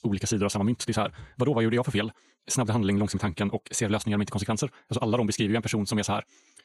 olika sidor av samma mynt. Det är så här, vadå, vad gjorde jag för fel? Snabb handling, långsam i tanken och ser lösningar men inte konsekvenser. Alltså alla de beskriver ju en person som är så här,